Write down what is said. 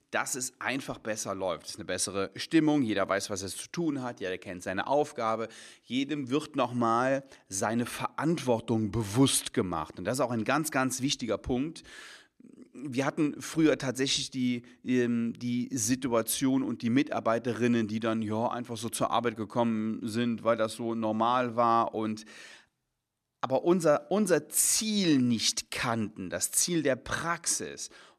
dass es einfach besser läuft. Es ist eine bessere Stimmung. Jeder weiß, was er zu tun hat. Jeder kennt seine Aufgabe. Jedem wird nochmal seine Verantwortung bewusst gemacht. Und das ist auch ein ganz, ganz wichtiger Punkt. Wir hatten früher tatsächlich die, die Situation und die Mitarbeiterinnen, die dann ja einfach so zur Arbeit gekommen sind, weil das so normal war. Und aber unser, unser Ziel nicht kannten, das Ziel der Praxis.